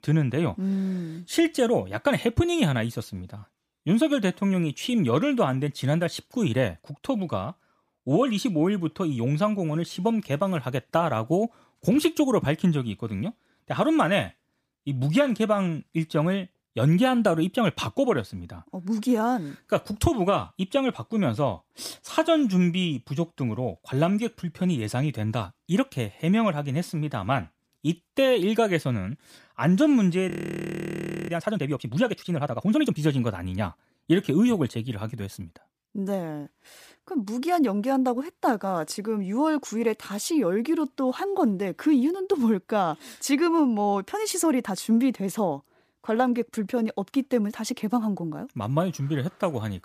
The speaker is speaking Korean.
드는데요. 음. 실제로 약간의 해프닝이 하나 있었습니다. 윤석열 대통령이 취임 열흘도 안된 지난달 19일에 국토부가 5월 25일부터 이 용산공원을 시범 개방을 하겠다라고 공식적으로 밝힌 적이 있거든요. 그런데 하루 만에 이 무기한 개방 일정을 연기한다로 입장을 바꿔버렸습니다. 어, 무기한? 그러니까 국토부가 입장을 바꾸면서 사전 준비 부족 등으로 관람객 불편이 예상이 된다. 이렇게 해명을 하긴 했습니다만, 이때 일각에서는 안전 문제에 대한 사전 대비 없이 무리하게 추진을 하다가 혼선이 좀 빚어진 것 아니냐 이렇게 의혹을 제기를 하기도 했습니다 네 그럼 무기한 연기한다고 했다가 지금 (6월 9일에) 다시 열기로 또한 건데 그 이유는 또 뭘까 지금은 뭐 편의시설이 다 준비돼서 관람객 불편이 없기 때문에 다시 개방한 건가요? 만만히 준비를 했다고